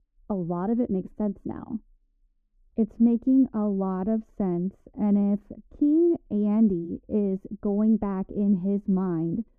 a lot of it makes sense now it's making a lot of sense and if king andy is going back in his mind